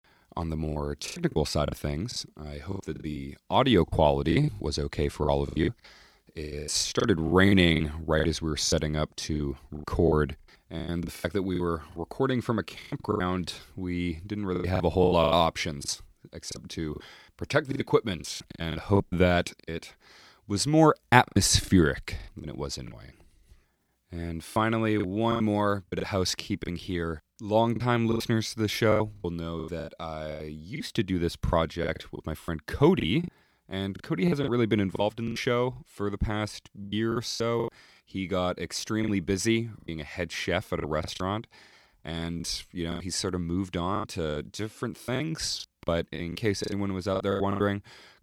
on the more technical side of things, I hope that the audio quality was okay for all of you. It started raining right as we were setting up to record, and the fact that we were recording from a campground, we didn't really have a whole lot of options except to protect the equipment and hope that it was more atmospheric than it was annoying. And finally, one more bit of housekeeping here. Long time listeners to the show will know that I used to do this project with my friend Cody. And Cody hasn't really been involved in the show for the past year or so. He got extremely busy being a head chef at a restaurant. And, you know, he's sort of moved on to different things. But in case anyone was out there wondering,